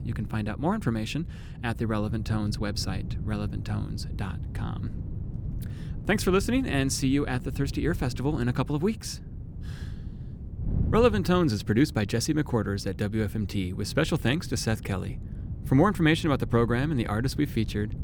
You can find out more information at the Relevant Tones website, relevanttones.com. Thanks for listening and see you at the Thirsty Ear Festival in a couple of weeks. Relevant Tones is produced by Jesse McCorders at WFMT with special thanks to Seth Kelly. For more information about the program and the artists we've featured,